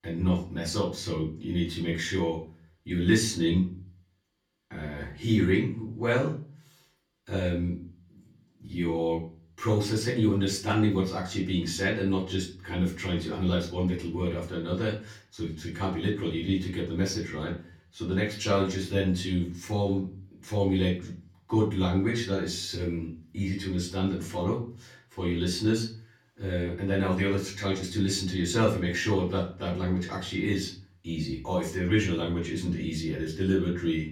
and not mess up, so you need to make sure you're listening uh hearing well um, you're processing you understanding what's actually being said and not just kind of trying to analyze one little word after another so, so it can't be literal you need to get the message right so the next challenge is then to form formulate good language that is um, easy to understand and follow for your listeners uh, and then all the other challenges to listen to yourself and make sure that that language actually is easy or if the original language isn't easy and it's deliberately